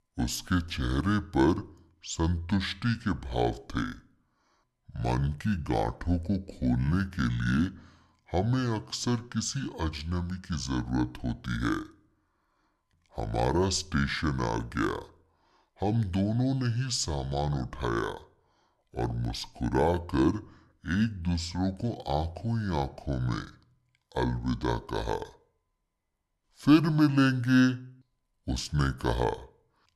उसके चेहरे पर संतुष्टि के भाव थे मन की गांठों को खोलने के लिए हमें अक्सर किसी अजनबी की जरूरत होती है हमारा स्टेशन आ गया हम दोनों ने ही सामान उठाया और मुस्कुराकर एक दूसरों को आंखों ही आंखों में अलविदा कहा फिर मिलेंगे उसने कहा।